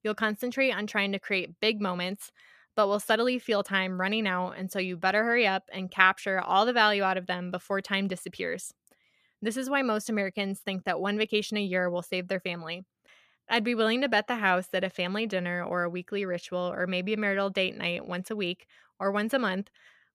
You'll concentrate on trying to create big moments, but will subtly feel time running out, and so you better hurry up and capture all the value out of them before time disappears. This is why most Americans think that one vacation a year will save their family. I'd be willing to bet the house that a family dinner or a weekly ritual or maybe a marital date night once a week or once a month